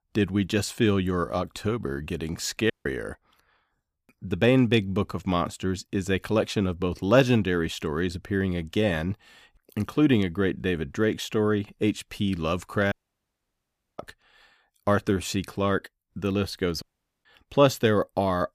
Did we just feel your October getting scarier? The Bane Big Book of Monsters is a collection of both legendary stories appearing again, including a great David Drake story, H.P. Lovecraft, Block, Arthur C. Clarke, the list goes Plus there are